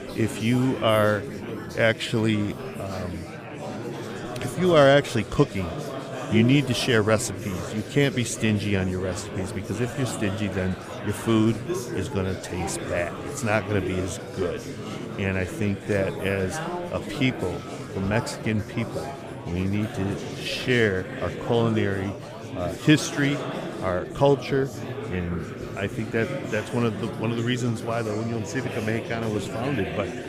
if you are actually um, if you are actually cooking you need to share recipes. You can't be stingy on your recipes because if you're stingy, then your food is going to taste bad. It's not going to be as good. And I think that as a people, the Mexican people, we need to share our culinary uh, history, our culture, and I think that that's one of the one of the reasons why the Unión Cívica Mexicana was founded. But